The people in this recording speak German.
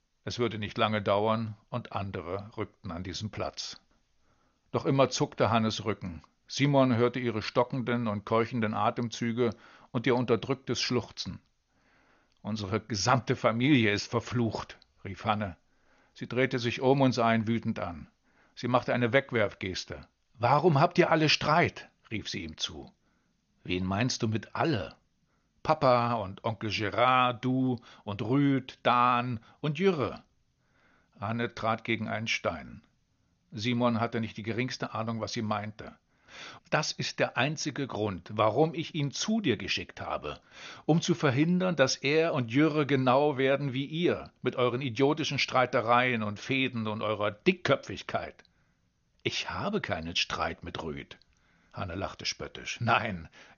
Es würde nicht lange dauern und andere rückten an diesen Platz. Doch immer zuckte Hannes Rücken. Simon hörte ihre stockenden und keuchenden Atemzüge, und ihr unterdrücktes Schluchzen. Unsere gesamte Familie ist verflucht, rief Hanne. Sie drehte sich um uns ein, wütend an. Sie machte eine Wegwerfgeste. Warum habt ihr alle Streit? rief sie ihm zu. Wen meinst du mit alle? Papa und Onkel Gerard, du und Rüd, Dan und Jürre. Hanne trat gegen einen Stein. Simon hatte nicht die geringste Ahnung, was sie meinte. Das ist der einzige Grund, warum ich ihn zu dir geschickt habe, um zu verhindern, dass er und Jürre genau werden wie ihr, mit euren idiotischen Streitereien und Fäden und eurer Dickköpfigkeit. Ich habe keinen Streit mit Rüd. Hanne lachte spöttisch. Nein,